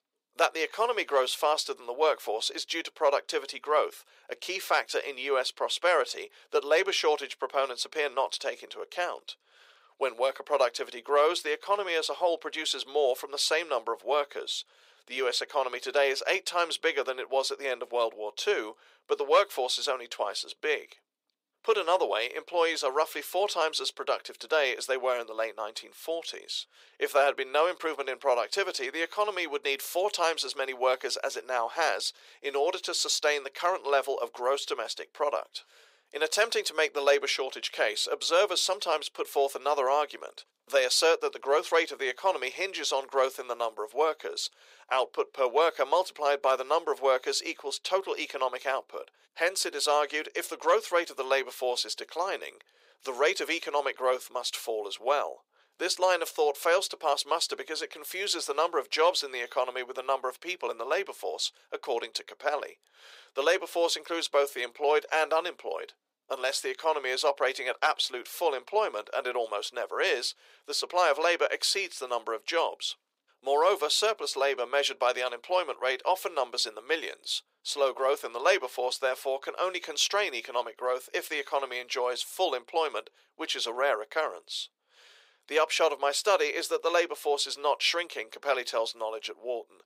That the economy grows faster than the workforce is due to productivity growth, a key factor in U.S. prosperity that labor shortage proponents appear not to take into account. When worker productivity grows, the economy as a whole produces more from the same number of workers. The US economy today is eight times bigger than it was at the end of World War II, but the workforce is only twice as big. Put another way, employees are roughly four times as productive today as they were in the late 1940s. If there had been no improvement in productivity, the economy would need four times as many workers as it now has in order to sustain the current level of gross domestic product. In attempting to make the labor shortage case, observers sometimes put forth another argument. They assert that the growth rate of the economy hinges on growth in the number of workers. Output per worker multiplied by the number of workers equals total economic output. Hence, it is argued if the growth rate of the labor force is declining, the rate of economic growth must fall as well. This line of thought fails to pass muster because it confuses the number of jobs in the economy with the number of people in the labor force, according to Capelli. The labor force includes both the employed and unemployed. Unless the economy is operating at absolute full employment, and it almost never is, the supply of labour exceeds the number of jobs. Moreover, surplus labour measured by the unemployment rate often numbers in the millions. Slow growth in the labour force, therefore, can only constrain economic growth if the economy enjoys full employment, which is a rare occurrence. The upshot of my study is that the labour force is not shrinking, Capelli tells knowledge at Wharton.